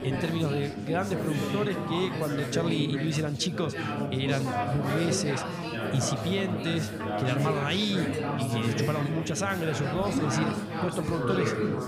en términos de grandes productores que cuando Charlie y Luis eran chicos eran burgueses incipientes. Que la armaron ahí y que les chuparon mucha sangre a ellos dos, es decir, todos estos productores